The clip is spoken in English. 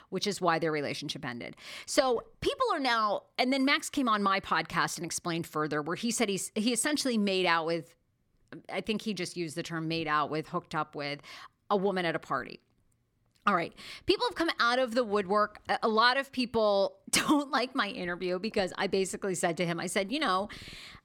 which is why their relationship ended. So, people are now and then Max came on my podcast and explained further where he said he's he essentially made out with I think he just used the term made out with hooked up with a woman at a party. All right. People have come out of the woodwork. A lot of people don't like my interview because I basically said to him. I said, "You know,